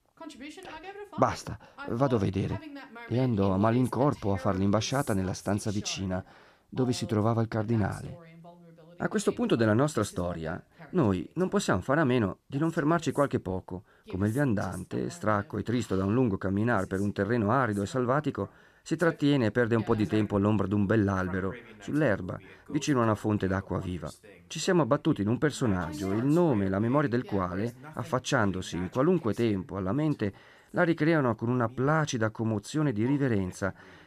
Basta, vado a vedere. E andò a malin corpo a far l'imbasciata nella stanza vicina dove si trovava il cardinale. A questo punto della nostra storia. Noi non possiamo fare a meno di non fermarci qualche poco, come il viandante, stracco e tristo da un lungo camminare per un terreno arido e salvatico, si trattiene e perde un po' di tempo all'ombra di un bell'albero, sull'erba, vicino a una fonte d'acqua viva. Ci siamo abbattuti in un personaggio, il nome e la memoria del quale, affacciandosi in qualunque tempo alla mente, la ricreano con una placida commozione di riverenza